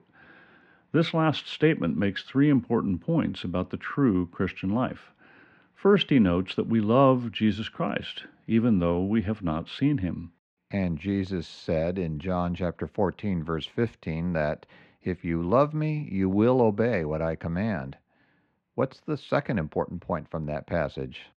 This last statement makes three important points about the true Christian life. First he notes that we love Jesus Christ even though we have not seen him. And Jesus said in John chapter 14 verse 15 that if you love me, you will obey what I command. What's the second important point from that passage?